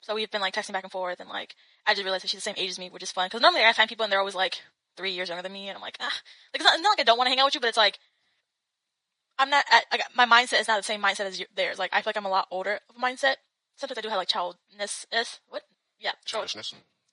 so we've been like texting back and forth, and like, I just realized that she's the same age as me. which are just fun because normally I find people, and they're always like. Three years younger than me, and I'm like, ah, like it's not, it's not like I don't want to hang out with you, but it's like, I'm not at like my mindset is not the same mindset as you theirs. Like I feel like I'm a lot older of a mindset. Sometimes I do have like childishness. What? Yeah, childishness.